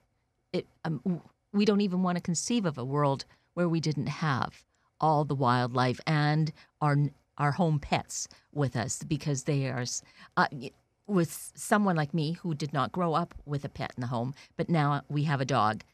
It, um, we don't even want to conceive of a world where we didn't have all the wildlife and our our home pets with us because they are uh, with someone like me who did not grow up with a pet in the home but now we have a dog.